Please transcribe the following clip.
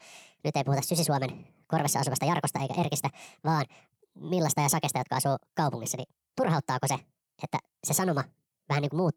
nyt ei puhuta Sysi-Suomen korvessa asuvasta Jarkosta eikä Erkistä, vaan millasta ja sakesta, jotka asuu kaupungissa, niin turhauttaako se, että se sanoma vähän niin kuin